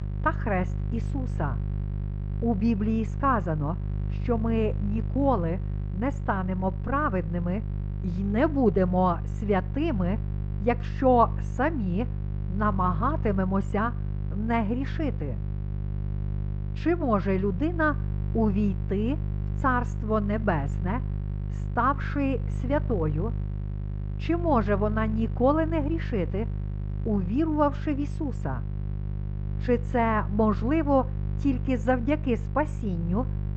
та Хрест Ісуса. У Біблії сказано, що ми ніколи не станемо праведними і не будемо святими, якщо самі намагатимемося не грішити. Чи може людина увійти в Царство Небесне, ставши святою? Чи може вона ніколи не грішити, увірувавши в Ісуса? Чи це можливо тільки завдяки спасінню,